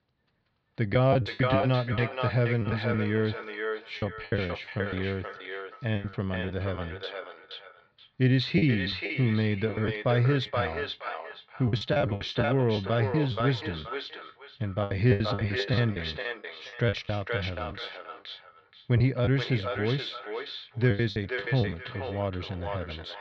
The gods who did not make the heavens and the earth shall perish from the earth and from under the heavens. It is he who made the earth by his power, who established the world by his wisdom, and by his understanding stretched out the heavens. When he utters his voice, there is a tumult of waters in the heavens,